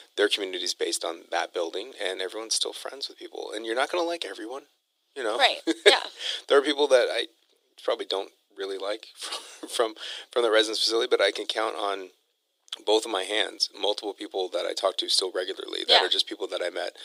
Their community is based on that building, and everyone's still friends with people. And you're not going to like everyone you know right yeah there are people that i probably don't really like from, from from the residence facility but i can count on both of my hands multiple people that i talk to still regularly that yeah. are just people that i met